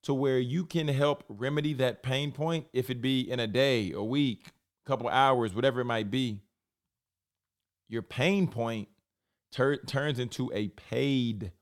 to where you can help remedy that pain point, if it be in a day, a week, a couple of hours, whatever it might be, your pain point tur- turns into a paid